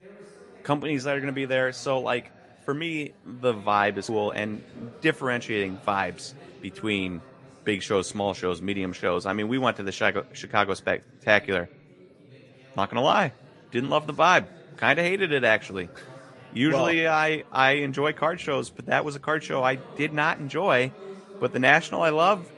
companies that are going to be there so like for me the vibe is cool and differentiating vibes between big shows small shows medium shows i mean we went to the chicago, chicago spectacular not gonna lie didn't love the vibe kind of hated it actually usually well, i i enjoy card shows but that was a card show i did not enjoy but the national i love